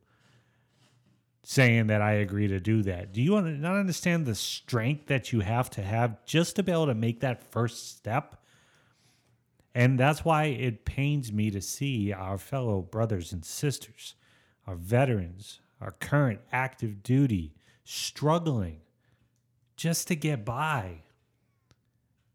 saying that I agree to do that. Do you not understand the strength that you have to have just to be able to make that first step? And that's why it pains me to see our fellow brothers and sisters, our veterans, our current active duty struggling just to get by.